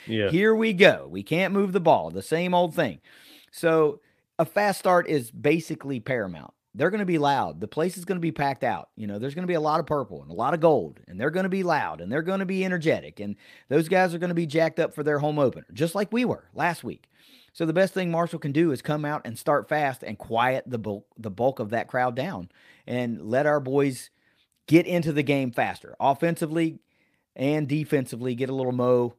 Here we go. We can't move the ball. The same old thing. So a fast start is basically paramount. They're going to be loud. The place is going to be packed out. You know, there's going to be a lot of purple and a lot of gold, and they're going to be loud and they're going to be energetic and those guys are going to be jacked up for their home opener just like we were last week. So the best thing Marshall can do is come out and start fast and quiet the bulk the bulk of that crowd down and let our boys get into the game faster, offensively and defensively, get a little mo